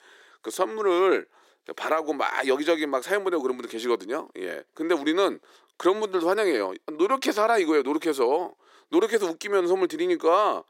그 선물을 바라고 막 여기저기 막 사연 보내고 그런 분들 계시거든요. 예. 근데 우리는 그런 분들도 환영해요. 노력해서 하라 이거예요. 노력해서. 노력해서 웃기면 선물 드리니까,